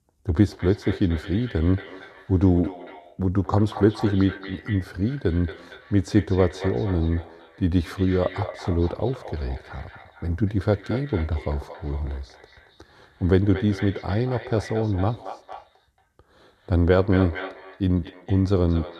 Du bist plötzlich in Frieden, wo du, wo du kommst plötzlich mit, in Frieden mit Situationen, die dich früher absolut aufgeregt haben. Wenn du die Vergebung darauf ruhen lässt. Und wenn du dies mit einer Person machst dann werden in unseren